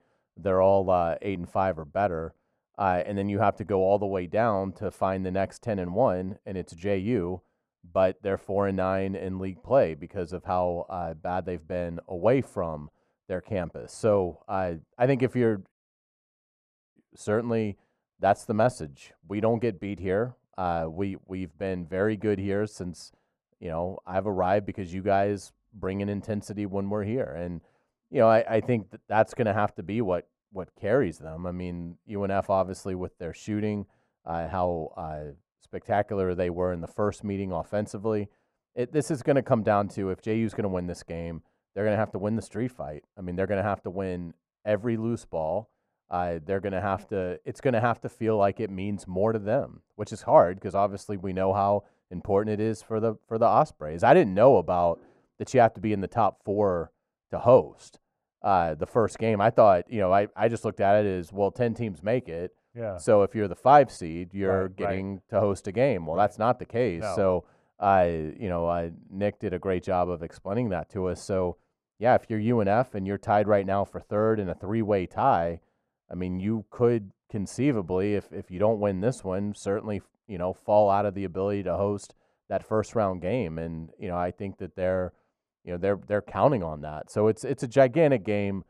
They're all uh, 8 and 5 or better. Uh, and then you have to go all the way down to find the next 10 and 1, and it's JU but they're four and nine in league play because of how uh, bad they've been away from their campus. So I, uh, I think if you're, certainly, that's the message. We don't get beat here. Uh, we, we've been very good here since, you know, I've arrived because you guys bring an in intensity when we're here. And, you know, I, I think that that's going to have to be what, what carries them. I mean, UNF obviously with their shooting, uh, how, uh, Spectacular they were in the first meeting offensively. It, this is going to come down to if JU is going to win this game, they're going to have to win the street fight. I mean, they're going to have to win every loose ball. Uh, they're going to have to, it's going to have to feel like it means more to them, which is hard because obviously we know how important it is for the for the Ospreys. I didn't know about that you have to be in the top four to host uh, the first game. I thought, you know, I, I just looked at it as well, 10 teams make it. Yeah. So, if you're the five seed, you're right, getting right. to host a game. Well, right. that's not the case. No. So, uh, you know, uh, Nick did a great job of explaining that to us. So, yeah, if you're UNF and you're tied right now for third in a three way tie, I mean, you could conceivably, if, if you don't win this one, certainly, you know, fall out of the ability to host that first round game. And, you know, I think that they're, you know, they're, they're counting on that. So, it's, it's a gigantic game